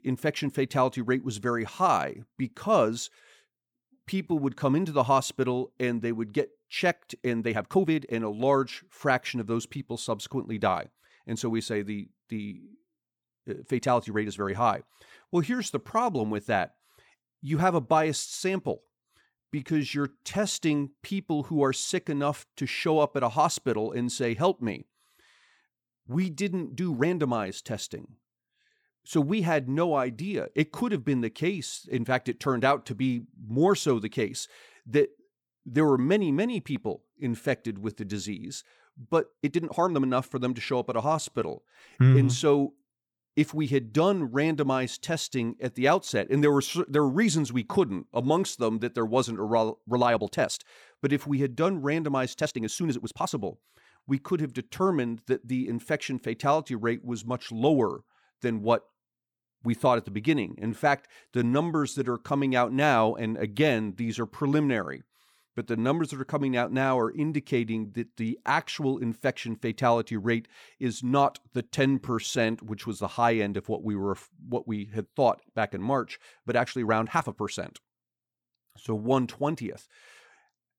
infection fatality rate was very high because. People would come into the hospital and they would get checked and they have COVID, and a large fraction of those people subsequently die. And so we say the, the fatality rate is very high. Well, here's the problem with that you have a biased sample because you're testing people who are sick enough to show up at a hospital and say, Help me. We didn't do randomized testing. So, we had no idea. It could have been the case. In fact, it turned out to be more so the case that there were many, many people infected with the disease, but it didn't harm them enough for them to show up at a hospital. Mm-hmm. And so, if we had done randomized testing at the outset, and there were, there were reasons we couldn't, amongst them that there wasn't a rel- reliable test, but if we had done randomized testing as soon as it was possible, we could have determined that the infection fatality rate was much lower than what we thought at the beginning. In fact, the numbers that are coming out now, and again, these are preliminary, but the numbers that are coming out now are indicating that the actual infection fatality rate is not the 10%, which was the high end of what we, were, what we had thought back in March, but actually around half a percent. So 120th.